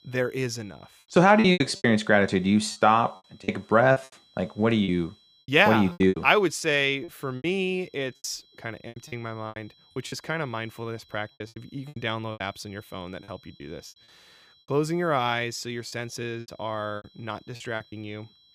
there is enough. So how do you experience gratitude? Do you stop and take a breath? Like, what do you? Yeah what do you do?: I would say for me, it's kind of emptying my mind, which is kind of mindfulness practice. If you can download apps on your phone that help you do this. closing your eyes so your senses are not distracting you